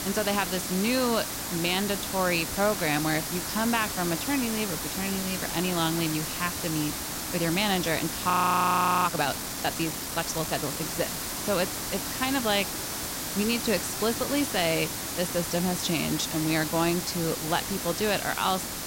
And so they have this new mandatory program where if you come back from maternity leave or paternity leave or any long leave, you have to meet with your manager and talk about that these flexible schedules exist. So it's it's kind of like we need to explicitly say the system has changed and we are going to let people do it, or else